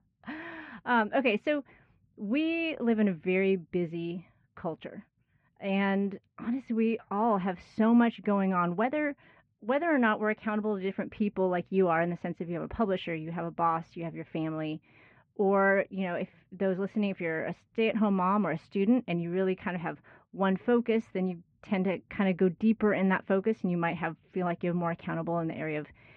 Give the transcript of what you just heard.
um, okay, so we live in a very busy culture, and honestly, we all have so much going on, whether. Whether or not we're accountable to different people like you are in the sense of you have a publisher, you have a boss, you have your family, or, you know, if those listening, if you're a stay-at-home mom or a student and you really kind of have one focus, then you tend to kind of go deeper in that focus. And you might have feel like you're more accountable in the area of,